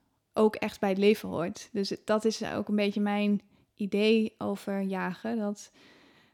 ook echt bij het leven hoort. Dus dat is ook een beetje mijn idee over jagen. Dat